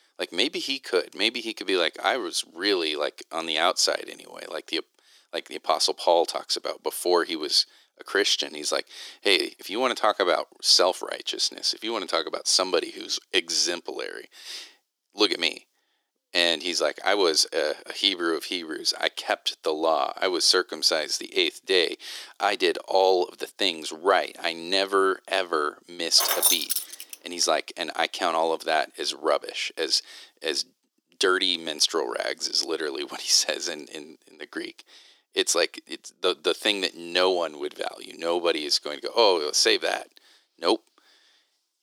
like maybe he could maybe he could be like i was really like on the outside anyway like the like the apostle paul talks about before he was a christian he's like hey if you want to talk about self-righteousness if you want to talk about somebody who's exemplary look at me and he's like i was a hebrew of hebrews i kept the law i was circumcised the eighth day i did all of the things right i never ever missed a beat and he's like and i count all of that as rubbish as as dirty minstrel rags is literally what he says in in, in the greek it's like it's the, the thing that no one would value. Nobody is going to go, oh,' save that. Nope.